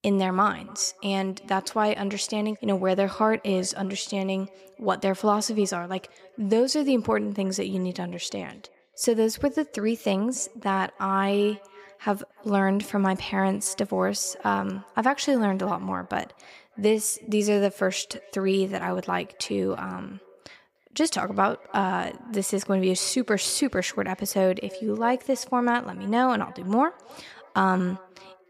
In their minds, and that's why understanding, you know, where their heart is, understanding what their philosophies are, like those are the important things that you need to understand. So those were the three things that I have learned from my parents' divorce. Um, I've actually learned a lot more, but this, these are the first three that I would like to um, just talk about. Uh, this is going to be a super super short episode. If you like this format, let me know, and I'll do more. Um,